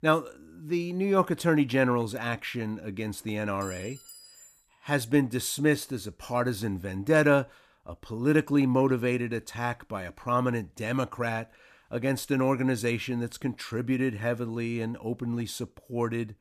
Now, the New York Attorney General's action against the NRA has been dismissed as a partisan vendetta, a politically motivated attack by a prominent Democrat against an organization that's contributed heavily and openly supported.